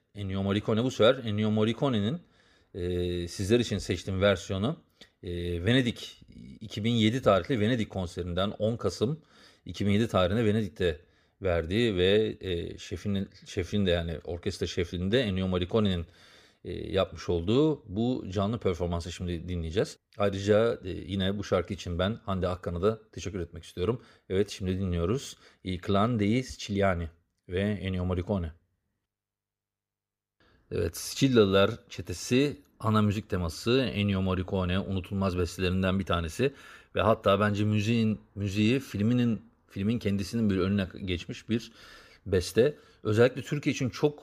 Ennio Morricone bu sefer. Ennio Morricone'nin e, ee, sizler için seçtiğim versiyonu. Ee, Venedik 2007 tarihli Venedik konserinden 10 Kasım 2007 tarihine Venedik'te verdiği ve e, şefin, şefin, de yani orkestra şefinin de Ennio Morricone'nin e, yapmış olduğu bu canlı performansı şimdi dinleyeceğiz. Ayrıca e, yine bu şarkı için ben Hande Akkan'a da teşekkür etmek istiyorum. Evet şimdi dinliyoruz. İklan Deiz Çilyani ve Ennio Morricone. Evet, Sicilyalılar çetesi ana müzik teması Ennio Morricone unutulmaz bestelerinden bir tanesi ve hatta bence müziğin müziği filminin filmin kendisinin bir önüne geçmiş bir beste. Özellikle Türkiye için çok